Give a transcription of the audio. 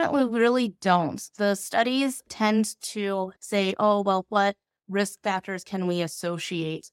we really don't. The studies tend to say, oh, well, what risk factors can we associate